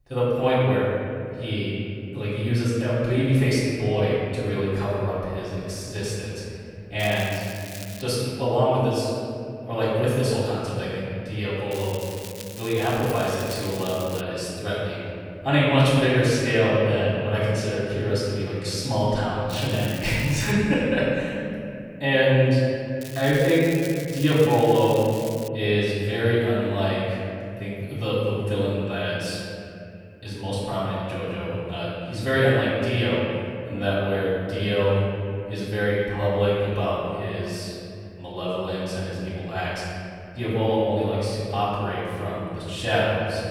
to the point where he like uses a baby faced boy to really cover up his existence. And just along with this, or like with this whole concept, I think Diavolo really amplifies it to a level that is threatening on a much bigger scale than what I consider Kira's to be like small town shenanigans. and I think Diavolo is very unlike, I think, the, the villain that is most prominent in JoJo. Uh, he's very unlike Dio, in that, where Dio is very public about his malevolence and his evil acts, Diavolo only likes to operate from the shadows,